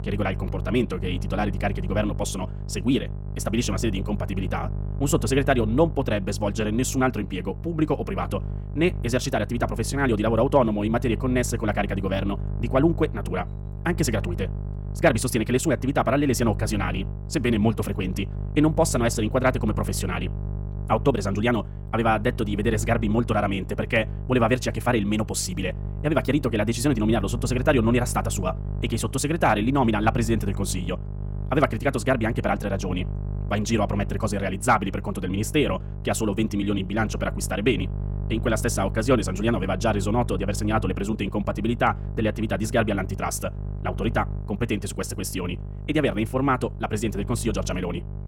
che regola il comportamento che i titolari di cariche di governo possono seguire e stabilisce una serie di incompatibilità, un sottosegretario non potrebbe svolgere nessun altro impiego, pubblico o privato, né esercitare attività professionali o di lavoro autonomo in materie connesse con la carica di governo, di qualunque natura, anche se gratuite. Sgarbi sostiene che le sue attività parallele siano occasionali, sebbene molto frequenti, e non possano essere inquadrate come professionali. A ottobre San Giuliano aveva detto di vedere Sgarbi molto raramente perché Voleva averci a che fare il meno possibile e aveva chiarito che la decisione di nominarlo sottosegretario non era stata sua e che i sottosegretari li nomina la Presidente del Consiglio. Aveva criticato Sgarbi anche per altre ragioni. Va in giro a promettere cose irrealizzabili per conto del Ministero, che ha solo 20 milioni in bilancio per acquistare beni. E in quella stessa occasione San Giuliano aveva già reso noto di aver segnalato le presunte incompatibilità delle attività di Sgarbi all'antitrust. L'autorità competente su queste questioni e di averne informato la presidente del consiglio Giorgia Meloni.